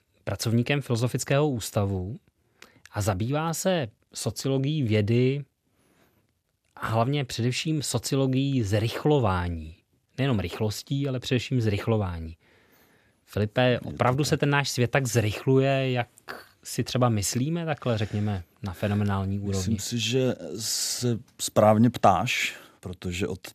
pracovníkem Filozofického ústavu a zabývá se sociologií vědy a hlavně, především sociologii zrychlování. Nejenom rychlostí, ale především zrychlování. Filipe, opravdu se ten náš svět tak zrychluje, jak si třeba myslíme, takhle řekněme, na fenomenální úrovni? Myslím si, že se správně ptáš, protože od